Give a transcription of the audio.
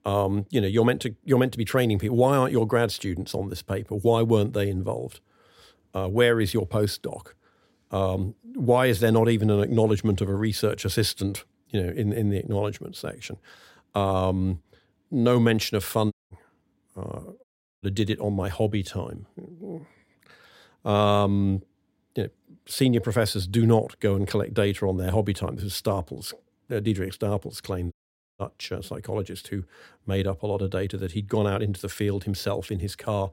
Um, you know, you're meant to you're meant to be training people. Why aren't your grad students on this paper? Why weren't they involved? Uh, where is your postdoc? Um, why is there not even an acknowledgement of a research assistant? you know, in in the acknowledgement section. Um, no mention of funding. Uh, sort of did it on my hobby time. Mm-hmm. Um, you know, senior professors do not go and collect data on their hobby time. This is Staples. Uh, Diedrich Staples claimed, the, Dutch uh, psychologist who made up a lot of data, that he'd gone out into the field himself in his car